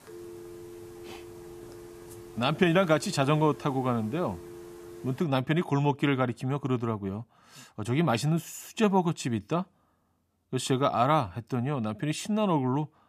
남편이랑 같이 자전거 타고 가는데요. 문득 남편이 골목길을 가리키며 그러더라고요. 어, 저기 맛있는 수제버거집 있다? 그래서 제가 알아. 했더니 남편이 신난 얼굴로,